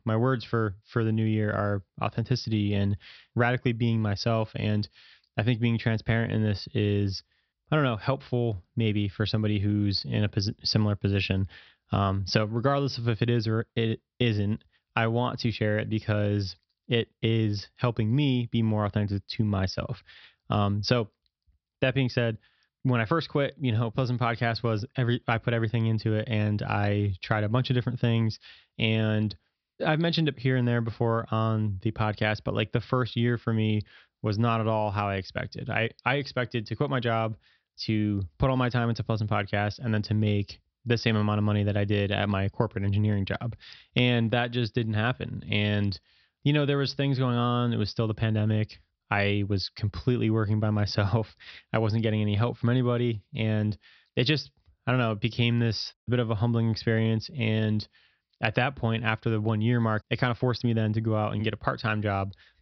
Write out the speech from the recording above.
my words for for the new year are authenticity and radically being myself. And I think being transparent in this is I don't know helpful maybe for somebody who's in a pos- similar position. Um, so regardless of if it is or it isn't, I want to share it because it is helping me be more authentic to myself. Um, so that being said when i first quit you know pleasant podcast was every i put everything into it and i tried a bunch of different things and i've mentioned it here and there before on the podcast but like the first year for me was not at all how i expected i, I expected to quit my job to put all my time into pleasant podcast and then to make the same amount of money that i did at my corporate engineering job and that just didn't happen and you know there was things going on it was still the pandemic I was completely working by myself. I wasn't getting any help from anybody, and it just—I don't know—it became this bit of a humbling experience. And at that point, after the one-year mark, it kind of forced me then to go out and get a part-time job.